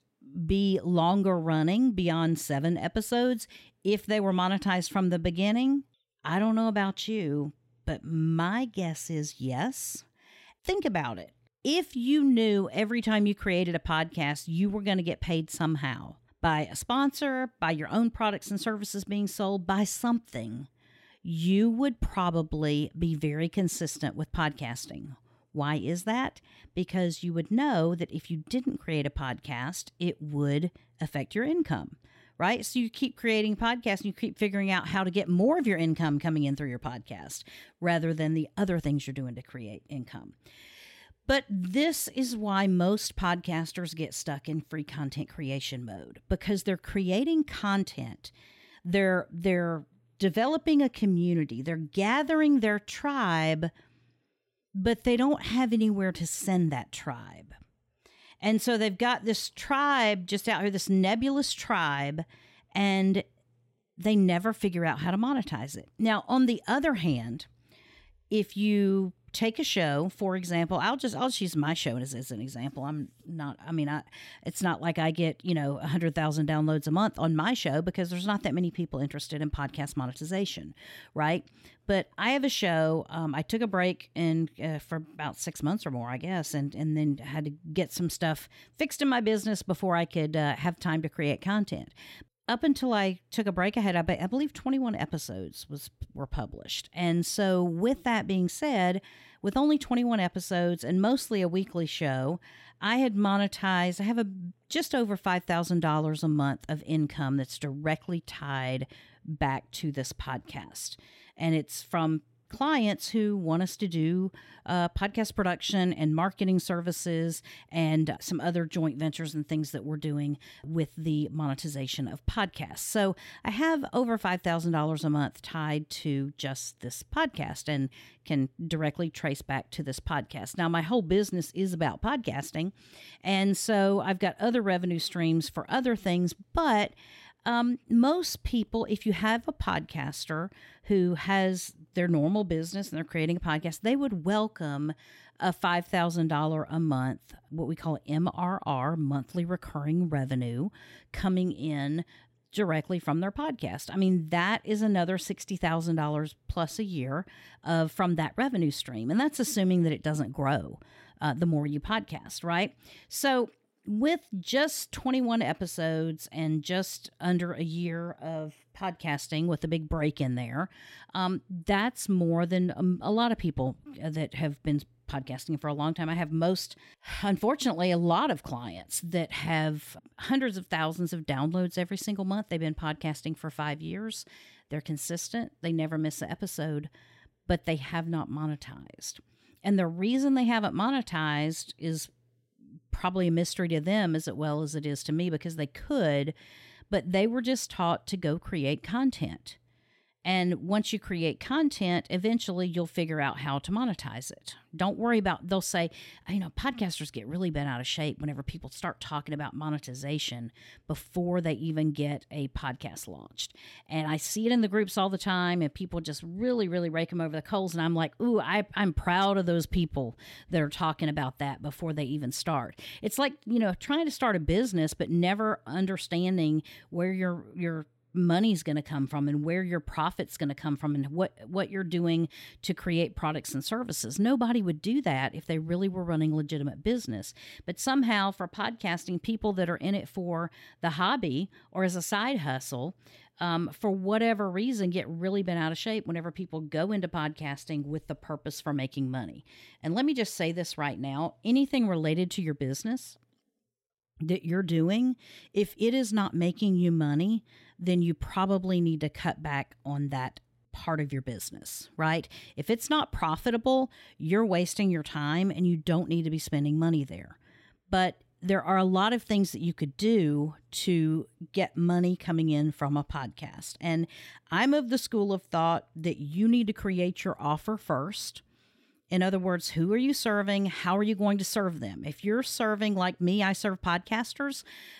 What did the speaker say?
be longer running beyond 7 episodes if they were monetized from the beginning I don't know about you, but my guess is yes. Think about it. If you knew every time you created a podcast, you were going to get paid somehow by a sponsor, by your own products and services being sold, by something, you would probably be very consistent with podcasting. Why is that? Because you would know that if you didn't create a podcast, it would affect your income. Right. So you keep creating podcasts and you keep figuring out how to get more of your income coming in through your podcast rather than the other things you're doing to create income. But this is why most podcasters get stuck in free content creation mode because they're creating content. They're they're developing a community, they're gathering their tribe, but they don't have anywhere to send that tribe. And so they've got this tribe just out here, this nebulous tribe, and they never figure out how to monetize it. Now, on the other hand, if you Take a show, for example. I'll just I'll just use my show as, as an example. I'm not. I mean, I. It's not like I get you know hundred thousand downloads a month on my show because there's not that many people interested in podcast monetization, right? But I have a show. Um, I took a break in uh, for about six months or more, I guess, and and then had to get some stuff fixed in my business before I could uh, have time to create content. Up until I took a break ahead, I, I believe twenty-one episodes was were published. And so, with that being said, with only twenty-one episodes and mostly a weekly show, I had monetized. I have a just over five thousand dollars a month of income that's directly tied back to this podcast, and it's from. Clients who want us to do uh, podcast production and marketing services and some other joint ventures and things that we're doing with the monetization of podcasts. So I have over five thousand dollars a month tied to just this podcast and can directly trace back to this podcast. Now, my whole business is about podcasting, and so I've got other revenue streams for other things, but. Um, most people, if you have a podcaster who has their normal business and they're creating a podcast, they would welcome a $5,000 a month, what we call MRR, monthly recurring revenue, coming in directly from their podcast. I mean, that is another $60,000 plus a year of, from that revenue stream. And that's assuming that it doesn't grow uh, the more you podcast, right? So, with just 21 episodes and just under a year of podcasting with a big break in there, um, that's more than a lot of people that have been podcasting for a long time. I have most, unfortunately, a lot of clients that have hundreds of thousands of downloads every single month. They've been podcasting for five years. They're consistent, they never miss an episode, but they have not monetized. And the reason they haven't monetized is. Probably a mystery to them as well as it is to me because they could, but they were just taught to go create content. And once you create content, eventually you'll figure out how to monetize it. Don't worry about they'll say, you know, podcasters get really bent out of shape whenever people start talking about monetization before they even get a podcast launched. And I see it in the groups all the time and people just really, really rake them over the coals. And I'm like, ooh, I, I'm proud of those people that are talking about that before they even start. It's like, you know, trying to start a business but never understanding where you're you're money's going to come from and where your profits going to come from and what what you're doing to create products and services nobody would do that if they really were running legitimate business but somehow for podcasting people that are in it for the hobby or as a side hustle um, for whatever reason get really been out of shape whenever people go into podcasting with the purpose for making money and let me just say this right now anything related to your business that you're doing, if it is not making you money, then you probably need to cut back on that part of your business, right? If it's not profitable, you're wasting your time and you don't need to be spending money there. But there are a lot of things that you could do to get money coming in from a podcast. And I'm of the school of thought that you need to create your offer first. In other words, who are you serving? How are you going to serve them? If you're serving, like me, I serve podcasters.